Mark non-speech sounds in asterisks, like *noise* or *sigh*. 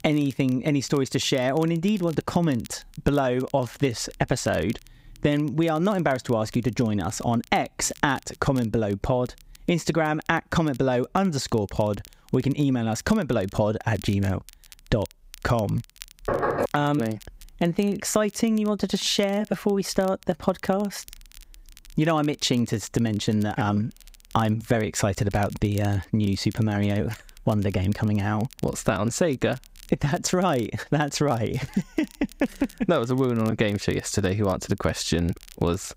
anything, any stories to share, or indeed want to comment below of this episode, then we are not embarrassed to ask you to join us on X at comment below pod, Instagram at comment below underscore pod. We can email us comment below pod at gmail dot com um Great. anything exciting you wanted to just share before we start the podcast you know i'm itching to, to mention that um i'm very excited about the uh new super mario wonder game coming out what's that on sega that's right that's right that *laughs* no, was a woman on a game show yesterday who answered a question was